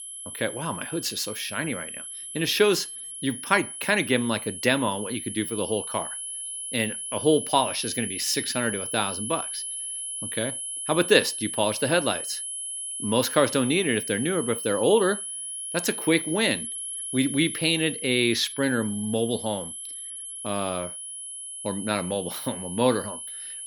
okay wow my hoods are so shiny right now and it shows you probably kind of give them like a demo on what you could do for the whole car and a whole polish is going to be 600 to 1000 bucks okay how about this? Do you polish the headlights? Most cars don't need it if they're newer, but if they're older, that's a quick win. We, we painted a Sprinter mobile home, uh, or not a mobile home, a motor home,